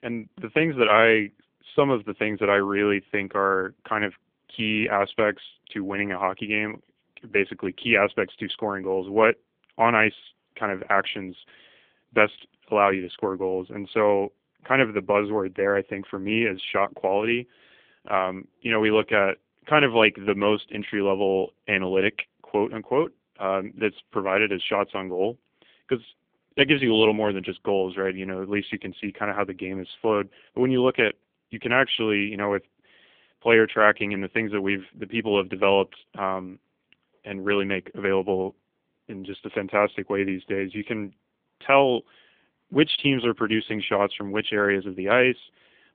And the things that I, some of the things that I really think are kind of key aspects to winning a hockey game, basically key aspects to scoring goals, what on ice kind of actions best allow you to score goals. And so, kind of the buzzword there, I think, for me is shot quality. Um, You know, we look at kind of like the most entry level analytic, quote unquote, um, that's provided as shots on goal because that gives you a little more than just goals, right? You know, at least you can see kind of how the game is flowed. But when you look at, you can actually, you know, with player tracking and the things that we've, the people have developed um, and really make available in just a fantastic way these days, you can tell which teams are producing shots from which areas of the ice,